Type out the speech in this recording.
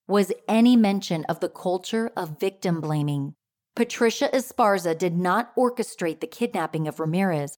was any mention of the culture of victim blaming. Patricia Esparza did not orchestrate the kidnapping of Ramirez